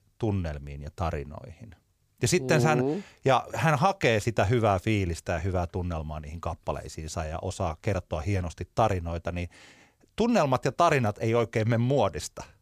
tunnelmiin ja tarinoihin. Ja sitten mm-hmm. hän, ja hän hakee sitä hyvää fiilistä ja hyvää tunnelmaa niihin kappaleisiinsa ja osaa kertoa hienosti tarinoita, niin tunnelmat ja tarinat ei oikein mene muodista.